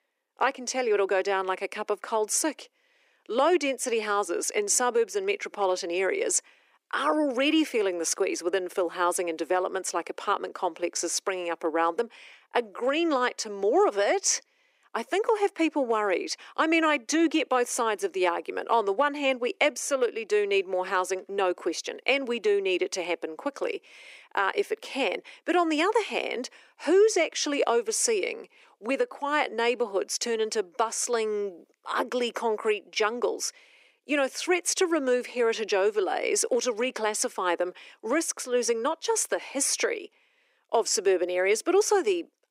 I can tell you it'll go down like a cup of cold sick. Low density houses in suburbs and metropolitan areas. Are already feeling the squeeze within-fill housing and developments like apartment complexes springing up around them. A green light to more of it, I think, will have people worried. I mean, I do get both sides of the argument. On the one hand, we absolutely do need more housing, no question, and we do need it to happen quickly uh, if it can. But on the other hand, who's actually overseeing whether quiet neighbourhoods turn into bustling, ugly concrete jungles? You know, threats to remove heritage overlays or to reclassify them risks losing not just the history of suburban areas, but also the